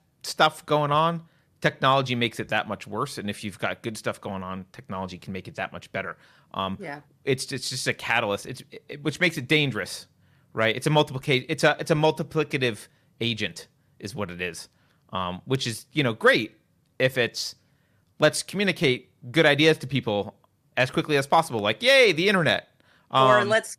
stuff going on Technology makes it that much worse, and if you've got good stuff going on, technology can make it that much better. Um, yeah, it's it's just a catalyst. It's it, which makes it dangerous, right? It's a multiplic- It's a it's a multiplicative agent, is what it is. Um, which is you know great if it's let's communicate good ideas to people as quickly as possible. Like yay, the internet. Um, or let's